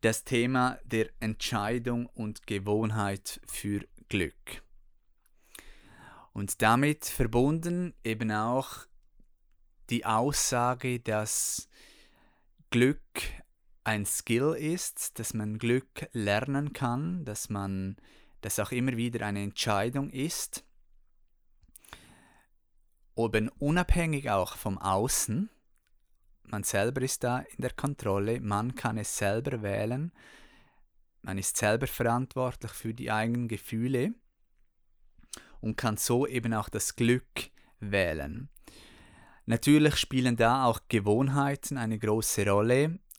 das Thema der Entscheidung und Gewohnheit für Glück. Und damit verbunden eben auch die Aussage, dass Glück ein Skill ist, dass man Glück lernen kann, dass man das auch immer wieder eine Entscheidung ist. Oben unabhängig auch vom Außen, man selber ist da in der Kontrolle, man kann es selber wählen, man ist selber verantwortlich für die eigenen Gefühle und kann so eben auch das Glück wählen. Natürlich spielen da auch Gewohnheiten eine große Rolle,